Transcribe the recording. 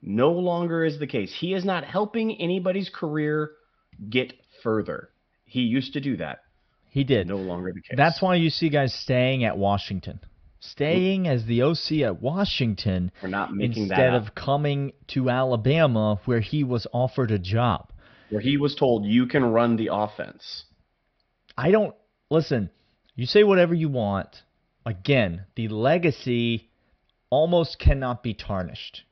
No longer is the case. He is not helping anybody's career get further. He used to do that. He did. It's no longer the case. That's why you see guys staying at Washington staying as the OC at Washington not instead of coming to Alabama where he was offered a job where he was told you can run the offense. I don't listen, you say whatever you want. Again, the legacy almost cannot be tarnished,